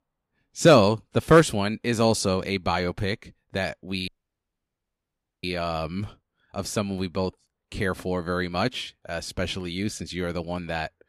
So the first one is also a biopic that we um, of someone we both care for very much, especially you since you're the one that